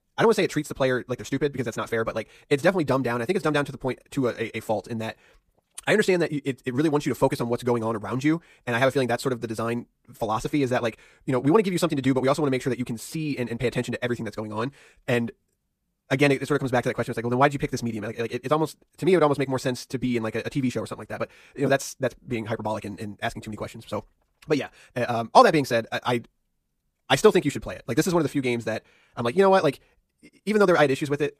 I don't want to say it treats the player like they're stupid because that's not fair, but like it's definitely dumbed down. I think it's dumbed down to the point to a, a, a fault in that. I understand that it it really wants you to focus on what's going on around you, and I have a feeling that's sort of the design philosophy is that like, you know, we want to give you something to do, but we also want to make sure that you can see and and pay attention to everything that's going on, and. Again, it, it sort of comes back to that question. It's like, well, then why did you pick this medium? Like, like it, it's almost to me, it would almost make more sense to be in like a, a TV show or something like that. But you know, that's that's being hyperbolic and, and asking too many questions. So, but yeah, uh, um, all that being said, I, I I still think you should play it. Like, this is one of the few games that I'm like, you know what? Like, even though there I had issues with it,